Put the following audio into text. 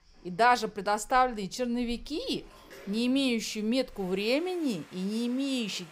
и даже предоставленные черновики, не имеющие метку времени и не имеющие